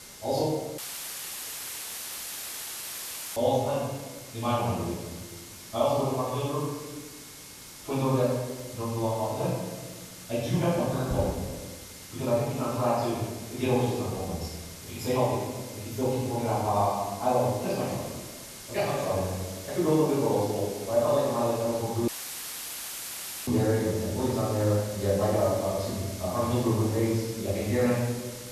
also of all time in my home run derby. I also went with Harmon Killebrew, twins over there, known for the long ball. And then. I do have one current player because I think he's on track to to get over six hundred home runs if he could stay healthy and he could still keep performing at a, a high level, and that's Mike Trout. I've got Mike Trout in it. I could go a little bit more old school, but I felt like in my list I was going really Gehrig, and then Ted Williams on there. Then you had Mike, uh, uh, or excuse me, uh, Harmon Killebrew and Willie Mays. You got Hank Aaron,